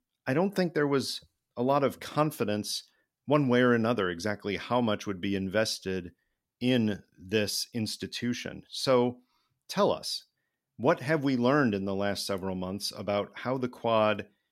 I don't think there was. A lot of confidence, one way or another, exactly how much would be invested in this institution. So, tell us, what have we learned in the last several months about how the Quad